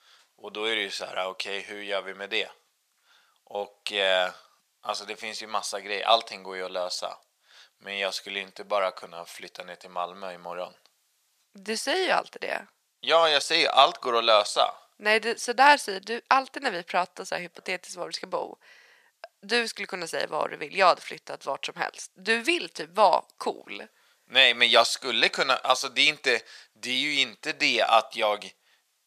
Och då är det ju så här, okej, okay, hur gör vi med det? Och eh, alltså det finns ju massa grejer, allting går ju att lösa. Men jag skulle inte bara kunna flytta ner till Malmö imorgon. Du säger ju alltid det. Ja, jag säger allt går att lösa. Nej, det, så där säger du alltid när vi pratar så här hypotetiskt var du ska bo. Du skulle kunna säga var du vill, jag hade flyttat vart som helst. Du vill typ vara cool. Nej, men jag skulle kunna, alltså det är inte, det är ju inte det att jag,